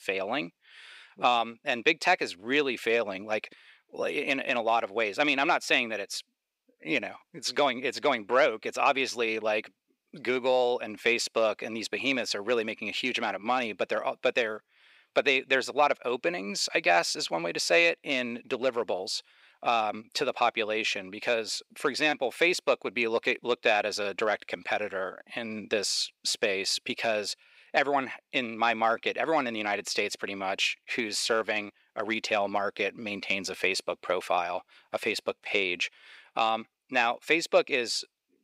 failing. Um, and big tech is really failing like in, in a lot of ways. I mean, I'm not saying that it's, you know, it's going, it's going broke. It's obviously like Google and Facebook and these behemoths are really making a huge amount of money, but they're, but they're, but they, there's a lot of openings, I guess, is one way to say it, in deliverables um, to the population. Because, for example, Facebook would be look at, looked at as a direct competitor in this space because everyone in my market, everyone in the United States, pretty much, who's serving a retail market maintains a Facebook profile, a Facebook page. Um, now, Facebook is